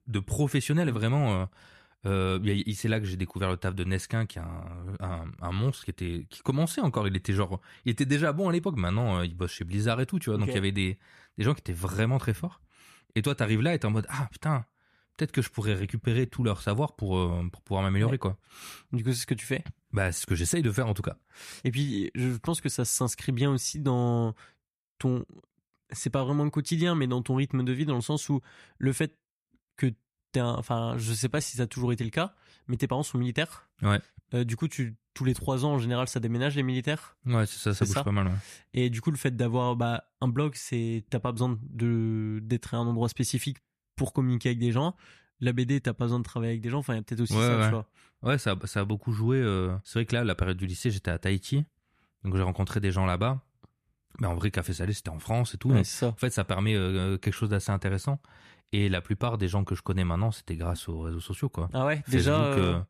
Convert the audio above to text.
de professionnels et vraiment, euh, euh, c'est là que j'ai découvert le taf de Nesquin qui est un, un, un monstre qui était, qui commençait encore, il était genre, il était déjà bon à l'époque. Maintenant euh, il bosse chez Blizzard et tout, tu vois. Okay. Donc il y avait des, des gens qui étaient vraiment très forts. Et toi t'arrives là, et t'es en mode ah putain, peut-être que je pourrais récupérer tout leur savoir pour pour pouvoir m'améliorer ouais. quoi. Du coup c'est ce que tu fais bah c'est ce que j'essaye de faire en tout cas et puis je pense que ça s'inscrit bien aussi dans ton c'est pas vraiment le quotidien mais dans ton rythme de vie dans le sens où le fait que t'es un... enfin je sais pas si ça a toujours été le cas mais tes parents sont militaires ouais euh, du coup tu tous les trois ans en général ça déménage les militaires ouais c'est ça ça c'est bouge ça. pas mal ouais. et du coup le fait d'avoir bah un blog c'est t'as pas besoin de d'être à un endroit spécifique pour communiquer avec des gens la BD, t'as pas besoin de travailler avec des gens, enfin il y a peut-être aussi ouais, ça. Ouais, tu vois. ouais ça, ça a beaucoup joué. C'est vrai que là, la période du lycée, j'étais à Tahiti, donc j'ai rencontré des gens là-bas. Mais en vrai, Café Salé, c'était en France et tout. Ouais, donc, c'est ça. En fait, ça permet quelque chose d'assez intéressant. Et la plupart des gens que je connais maintenant, c'était grâce aux réseaux sociaux. Quoi. Ah ouais, c'est déjà. Que,